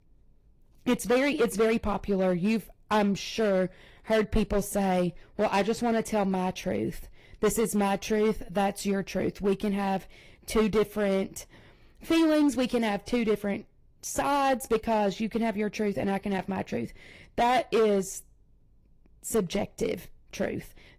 it's very it's very popular. You've I'm sure heard people say well i just want to tell my truth this is my truth that's your truth we can have two different feelings we can have two different sides because you can have your truth and i can have my truth that is subjective truth